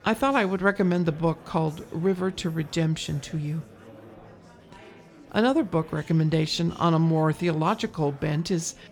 I thought I would recommend the book called River to Redemption to you. Another book recommendation on a more theological bent is